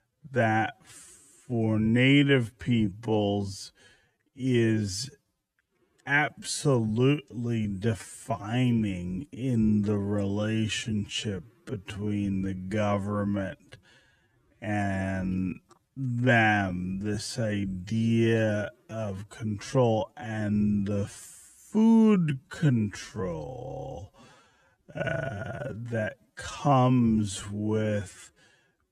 that for native peoples is absolutely defining in the relationship between the government and them this idea of control and the food control uh, that comes with